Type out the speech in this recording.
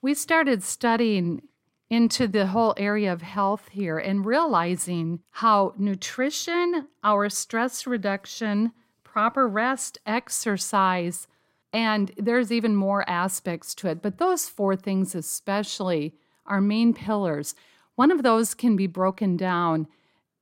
We started studying into the whole area of health here and realizing how nutrition our stress reduction proper rest exercise and there's even more aspects to it but those four things especially are main pillars one of those can be broken down